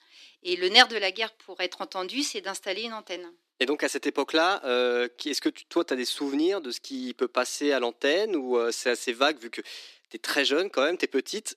Et le nerf de la guerre pour être entendu, c'est d'installer une antenne. Et donc à cette époque-là, euh, est-ce que tu, toi, tu as des souvenirs de ce qui peut passer à l'antenne Ou euh, c'est assez vague, vu que. T'es très jeune quand même, t'es petite.